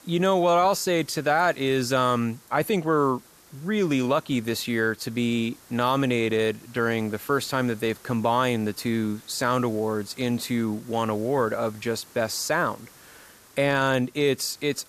you know, what I'll say to that is, um, I think we're, Really lucky this year to be nominated during the first time that they've combined the two sound awards into one award of just best sound, and it's it's I,